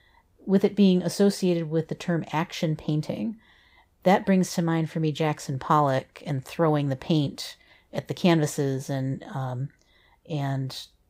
with it being associated with the term action painting, that brings to mind for me Jackson Pollock and throwing the paint at the canvases and um, and